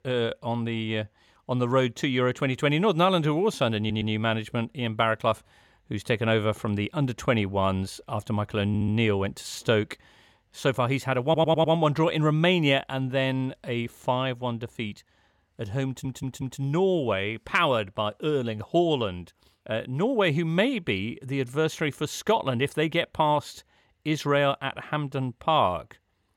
uh, on the uh, on the road to Euro 2020. Northern Ireland are also under new management, Ian Baraclough, who's taken over from the Under 21s after Michael O'Neill went to Stoke. So far, he's had a 1 1 draw in Romania and then a 5 1 defeat at home to Norway, powered by Erling Haaland. Uh, Norway, who may be the adversary for Scotland if they get past Israel at Hamden Park.